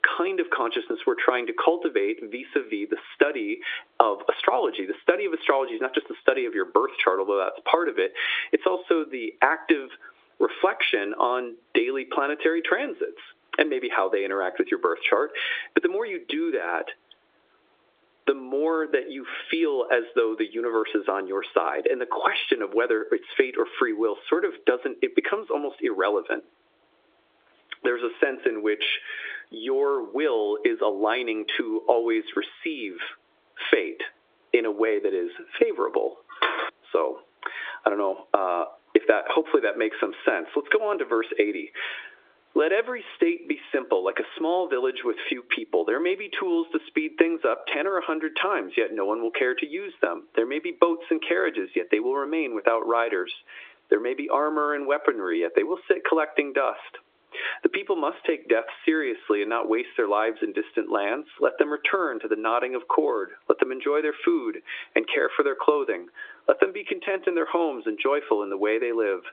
kind of consciousness we're trying to cultivate vis a vis the study of astrology. The study of astrology is not just the study of your birth chart, although that's part of it, it's also the active reflection on daily planetary transits and maybe how they interact with your birth chart. But the more you do that, the more that you feel as though the universe is on your side, and the question of whether it's fate or free will sort of doesn't, it becomes almost irrelevant. There's a sense in which your will is aligning to always receive fate in a way that is favorable. So I don't know uh, if that, hopefully, that makes some sense. Let's go on to verse 80. Let every state be simple, like a small village with few people. There may be tools to speed things up ten or a hundred times, yet no one will care to use them. There may be boats and carriages, yet they will remain without riders. There may be armor and weaponry, yet they will sit collecting dust. The people must take death seriously and not waste their lives in distant lands. Let them return to the nodding of cord. Let them enjoy their food and care for their clothing. Let them be content in their homes and joyful in the way they live.